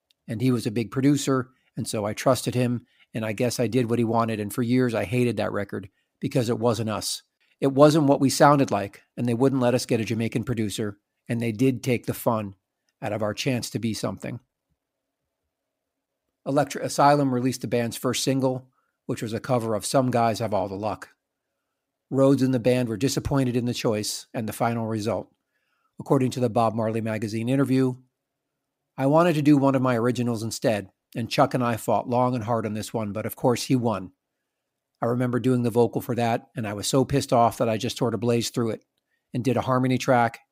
And he was a big producer, and so I trusted him. And I guess I did what he wanted. And for years, I hated that record because it wasn't us. It wasn't what we sounded like. And they wouldn't let us get a Jamaican producer. And they did take the fun out of our chance to be something. Electric Asylum released the band's first single, which was a cover of "Some Guys Have All the Luck." Rhodes and the band were disappointed in the choice and the final result. According to the Bob Marley Magazine interview, I wanted to do one of my originals instead. And Chuck and I fought long and hard on this one, but of course he won. I remember doing the vocal for that, and I was so pissed off that I just sort of blazed through it and did a harmony track